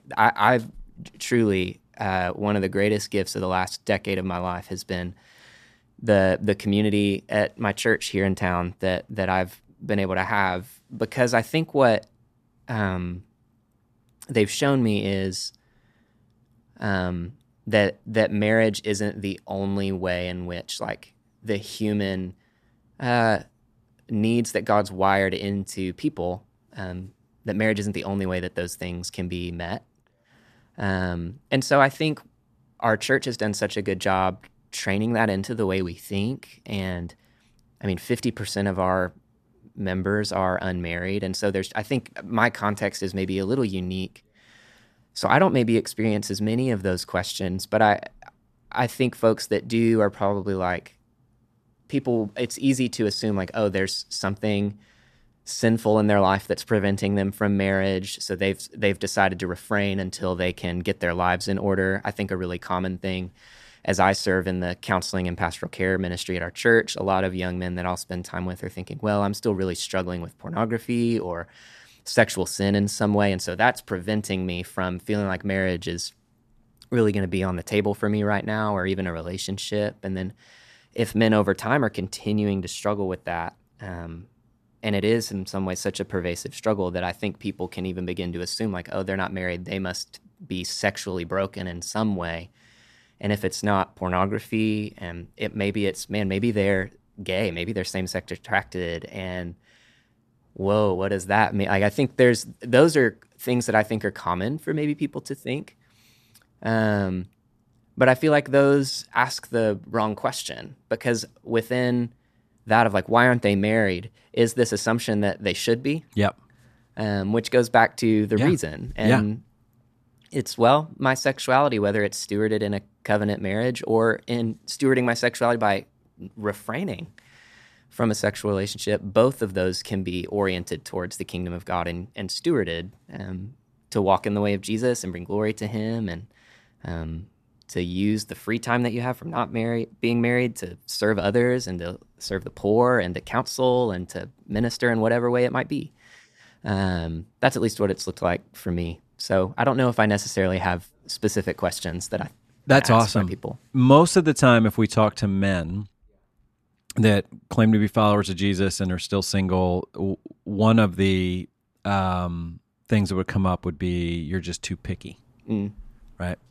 I, i've truly uh, one of the greatest gifts of the last decade of my life has been the the community at my church here in town that that i've been able to have because i think what um they've shown me is um, that that marriage isn't the only way in which like the human uh, needs that God's wired into people um, that marriage isn't the only way that those things can be met um, and so I think our church has done such a good job training that into the way we think and I mean 50% of our members are unmarried and so there's I think my context is maybe a little unique. So I don't maybe experience as many of those questions, but I I think folks that do are probably like people it's easy to assume like oh there's something sinful in their life that's preventing them from marriage, so they've they've decided to refrain until they can get their lives in order. I think a really common thing. As I serve in the counseling and pastoral care ministry at our church, a lot of young men that I'll spend time with are thinking, well, I'm still really struggling with pornography or sexual sin in some way. And so that's preventing me from feeling like marriage is really going to be on the table for me right now, or even a relationship. And then if men over time are continuing to struggle with that, um, and it is in some ways such a pervasive struggle that I think people can even begin to assume, like, oh, they're not married. They must be sexually broken in some way. And if it's not pornography, and it maybe it's man, maybe they're gay, maybe they're same-sex attracted, and whoa, what does that mean? Like, I think there's those are things that I think are common for maybe people to think. Um, but I feel like those ask the wrong question because within that of like, why aren't they married? Is this assumption that they should be? Yep. Um, which goes back to the yeah. reason and. Yeah. It's well, my sexuality, whether it's stewarded in a covenant marriage or in stewarding my sexuality by refraining from a sexual relationship, both of those can be oriented towards the kingdom of God and, and stewarded um, to walk in the way of Jesus and bring glory to him and um, to use the free time that you have from not marry, being married to serve others and to serve the poor and to counsel and to minister in whatever way it might be. Um, that's at least what it's looked like for me. So I don't know if I necessarily have specific questions that I, that That's I ask awesome my people. Most of the time, if we talk to men that claim to be followers of Jesus and are still single, one of the um, things that would come up would be you're just too picky, mm. right?